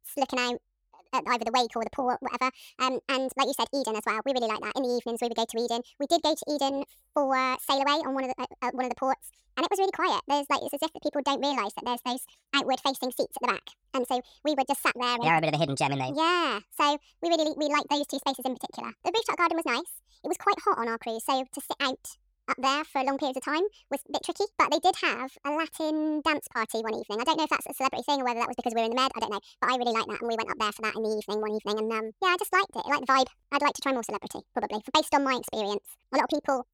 looking out at either the wake or the port, whatever. um And like you said, Eden as well. We really like that. In the evenings, we would go to Eden. We did go to Eden for sail away on one of the uh, uh, one of the ports, and it was really quiet. There's like it's as if the people don't realise that there's those outward facing seats at the back, and so we would just sat there. They and- are a bit of a hidden gem, in there Yeah. So we really li- we like those two spaces in particular. The rooftop garden was nice it was quite hot on our cruise so to sit out up there for long periods of time was a bit tricky but they did have a latin dance party one evening i don't know if that's a celebrity thing or whether that was because we were in the med i don't know but i really liked that and we went up there for that in the evening one evening and um, yeah i just liked it i liked the vibe i'd like to try more celebrity probably for based on my experience a lot of people